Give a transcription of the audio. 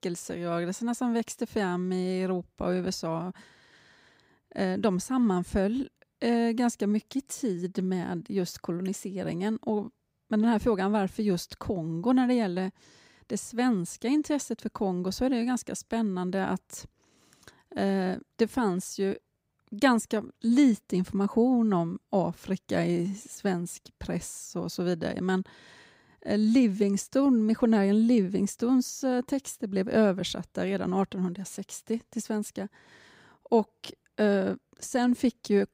som växte fram i Europa och USA, eh, de sammanföll. Eh, ganska mycket tid med just koloniseringen. Och, men den här frågan varför just Kongo, när det gäller det svenska intresset för Kongo, så är det ju ganska spännande att eh, det fanns ju ganska lite information om Afrika i svensk press och så vidare. Men Livingstone, missionären Livingstons eh, texter blev översatta redan 1860 till svenska. och Uh, sen fick ju